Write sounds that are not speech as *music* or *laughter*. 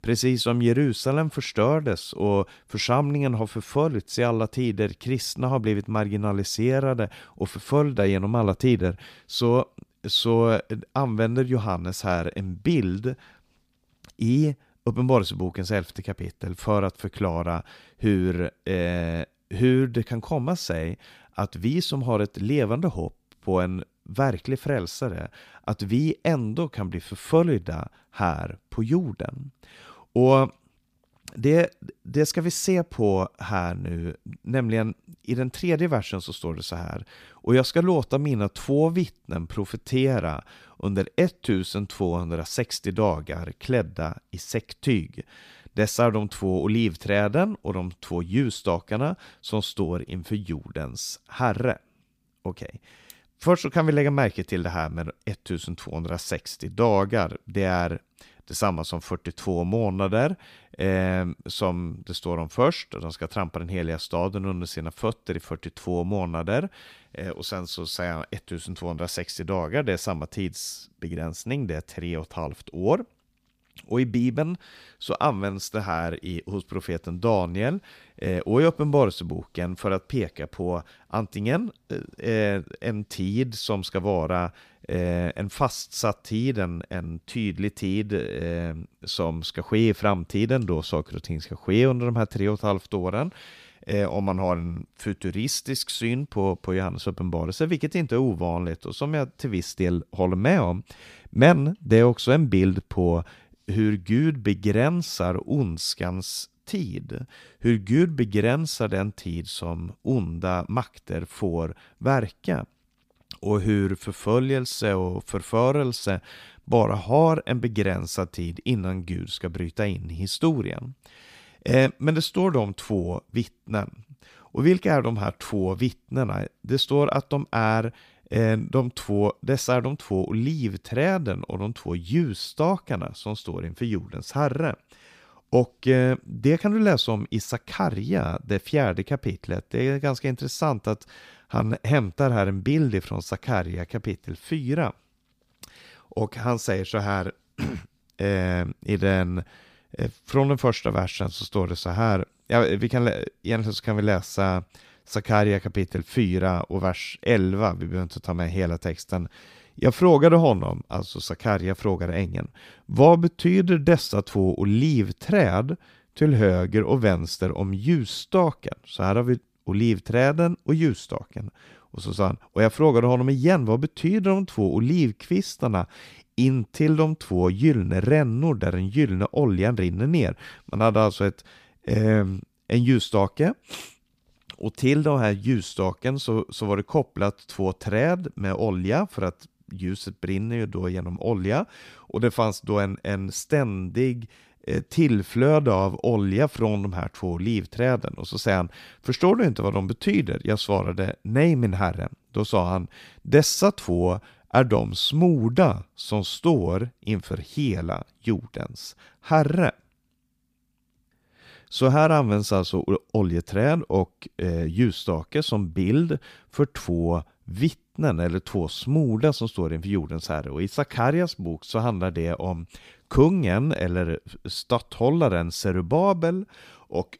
precis som Jerusalem förstördes och församlingen har förföljts i alla tider kristna har blivit marginaliserade och förföljda genom alla tider så, så använder Johannes här en bild i Uppenbarelsebokens elfte kapitel för att förklara hur eh, hur det kan komma sig att vi som har ett levande hopp på en verklig frälsare att vi ändå kan bli förföljda här på jorden. Och det, det ska vi se på här nu, nämligen i den tredje versen så står det så här Och jag ska låta mina två vittnen profetera under 1260 dagar klädda i säcktyg dessa är de två olivträden och de två ljusstakarna som står inför jordens herre. Okej. Först så kan vi lägga märke till det här med 1260 dagar. Det är detsamma som 42 månader eh, som det står om först. De ska trampa den heliga staden under sina fötter i 42 månader. Eh, och Sen så säger han 1260 dagar. Det är samma tidsbegränsning. Det är 3,5 år. Och i Bibeln så används det här i, hos profeten Daniel eh, och i Uppenbarelseboken för att peka på antingen eh, en tid som ska vara eh, en fastsatt tid, en, en tydlig tid eh, som ska ske i framtiden då saker och ting ska ske under de här tre och ett halvt åren. Eh, om man har en futuristisk syn på, på Johannes uppenbarelse, vilket inte är ovanligt och som jag till viss del håller med om. Men det är också en bild på hur Gud begränsar ondskans tid, hur Gud begränsar den tid som onda makter får verka och hur förföljelse och förförelse bara har en begränsad tid innan Gud ska bryta in i historien. Men det står de två vittnen. Och vilka är de här två vittnena? Det står att de är de två, dessa är de två olivträden och de två ljusstakarna som står inför Jordens Herre. och Det kan du läsa om i Zakaria, det fjärde kapitlet. Det är ganska intressant att han hämtar här en bild från Zakaria kapitel 4. och Han säger så här *kör* i den, från den första versen så står det så här. Ja, vi kan, egentligen så kan vi läsa Zakaria kapitel 4 och vers 11. Vi behöver inte ta med hela texten. Jag frågade honom, alltså Sakaria frågade ängeln. Vad betyder dessa två olivträd till höger och vänster om ljusstaken? Så här har vi olivträden och ljusstaken. Och så sa han. Och jag frågade honom igen. Vad betyder de två olivkvistarna in till de två gyllene rännor där den gyllene oljan rinner ner? Man hade alltså ett, eh, en ljusstake och till de här ljusstaken så, så var det kopplat två träd med olja för att ljuset brinner ju då genom olja och det fanns då en, en ständig tillflöde av olja från de här två livträden. och så sen: han Förstår du inte vad de betyder? Jag svarade Nej min herre. Då sa han Dessa två är de smorda som står inför hela jordens Herre. Så här används alltså oljeträd och ljusstake som bild för två vittnen, eller två smorda som står inför Jordens härre. och i Zakarias bok så handlar det om kungen eller statthållaren Zerubabel och